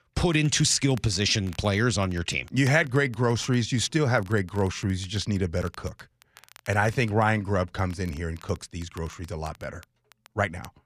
put into skill position players on your team. You had great groceries. You still have great groceries. You just need a better cook. And I think Ryan Grubb comes in here and cooks these groceries a lot better right now.